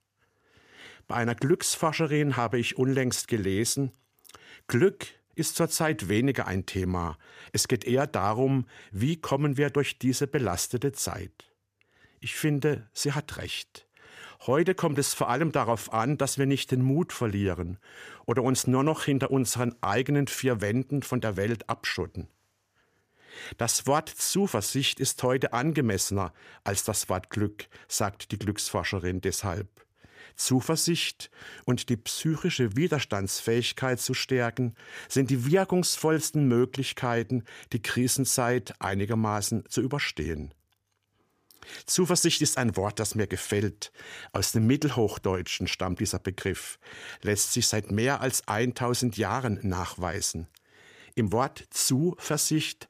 Bei einer Glücksforscherin habe ich unlängst gelesen, Glück ist zurzeit weniger ein Thema. Es geht eher darum, wie kommen wir durch diese belastete Zeit? Ich finde, sie hat Recht. Heute kommt es vor allem darauf an, dass wir nicht den Mut verlieren oder uns nur noch hinter unseren eigenen vier Wänden von der Welt abschotten. Das Wort Zuversicht ist heute angemessener als das Wort Glück, sagt die Glücksforscherin deshalb. Zuversicht und die psychische Widerstandsfähigkeit zu stärken sind die wirkungsvollsten Möglichkeiten, die Krisenzeit einigermaßen zu überstehen. Zuversicht ist ein Wort, das mir gefällt. Aus dem Mittelhochdeutschen stammt dieser Begriff. Lässt sich seit mehr als 1000 Jahren nachweisen. Im Wort Zuversicht